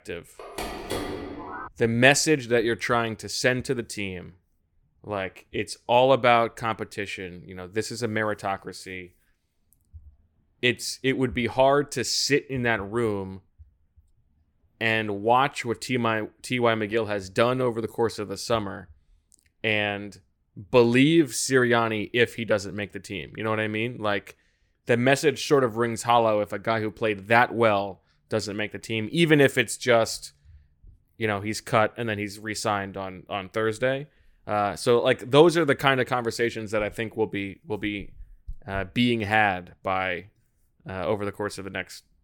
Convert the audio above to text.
the message that you're trying to send to the team, like it's all about competition. You know, this is a meritocracy. It's it would be hard to sit in that room and watch what T my T. Y. McGill has done over the course of the summer and Believe Sirianni if he doesn't make the team. You know what I mean? Like the message sort of rings hollow if a guy who played that well doesn't make the team, even if it's just you know he's cut and then he's resigned on on Thursday. Uh, so like those are the kind of conversations that I think will be will be uh, being had by uh, over the course of the next